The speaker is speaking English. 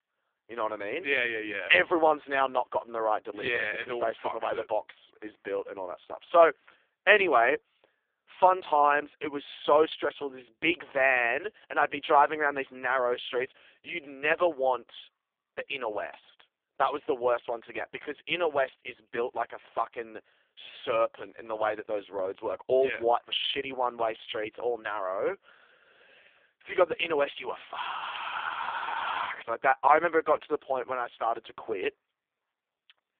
you know what I mean? Yeah, yeah, yeah. Everyone's now not gotten the right delivery yeah, because it based fucks on the way it. the box is built and all that stuff. So anyway. Fun times. It was so stressful. This big van, and I'd be driving around these narrow streets. You'd never want the inner west. That was the worst one to get because inner west is built like a fucking serpent in the way that those roads work. All yeah. white, shitty one way streets, all narrow. If you got the inner west, you were fucked like that. I remember it got to the point when I started to quit.